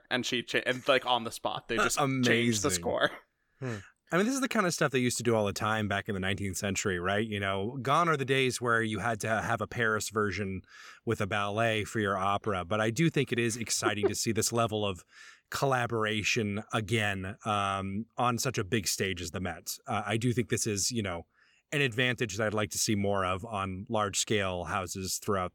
and she cha- and like on the spot they just Amazing. change the score. Hmm. I mean, this is the kind of stuff they used to do all the time back in the 19th century, right? You know, gone are the days where you had to have a Paris version with a ballet for your opera. But I do think it is exciting to see this level of collaboration again um, on such a big stage as the Mets uh, I do think this is you know an advantage that I'd like to see more of on large-scale houses throughout